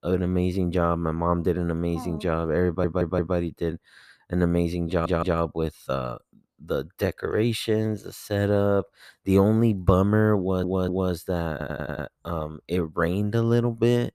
an amazing job, my mom did an amazing yeah. job, everybody did an amazing job with uh, the decorations, the setup. The only bummer was that um, it rained a little bit.